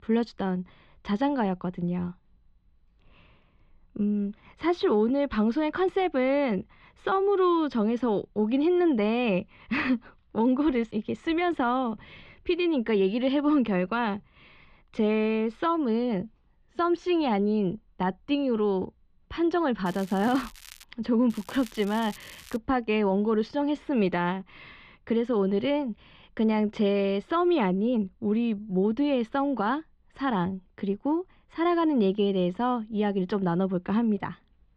불러주던 자장가였거든요. 음, 사실 오늘 방송의 컨셉은 썸으로 정해서 오긴 했는데, 원고를 이렇게 쓰면서 피디님과 얘기를 해본 결과 제 썸은 썸씽이 아닌 나띵으로 판정을 받아서요 조금 부끄럽지만 급하게 원고를 수정했습니다 그래서 오늘은 그냥 제 썸이 아닌 우리 모두의 썸과 사랑 그리고 살아가는 얘기에 대해서 이야기를 좀 나눠볼까 합니다.